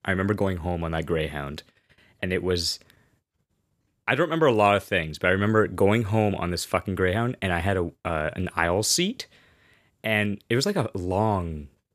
I remember going home on that Greyhound, and it was. I don't remember a lot of things, but I remember going home on this fucking Greyhound, and I had a uh, an aisle seat, and it was like a long